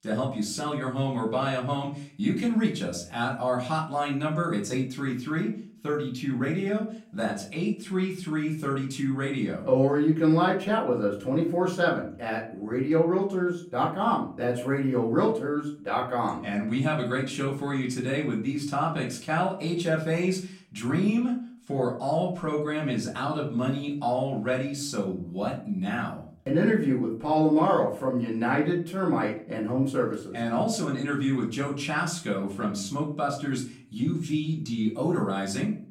to help you sell your home or buy a home, you can reach us at our hotline number. It's 833 833- 32 radio that's 83332 radio or you can live chat with us 24-7 at radio Realtors.com. that's radio-realtors.com and we have a great show for you today with these topics cal hfa's dream for all program is out of money already so what now an interview with Paul Amaro from United Termite and Home Services. And also an interview with Joe Chasco from Smokebusters UV Deodorizing.